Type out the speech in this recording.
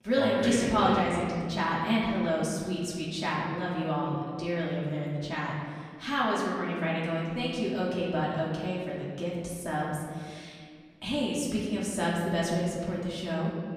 really i'm gravy, just apologizing really. to the chat and hello sweet sweet chat love you all dearly over there in the chat how is your horny friday going thank you okay bud okay for the gift subs hey speaking of subs the best way to support the show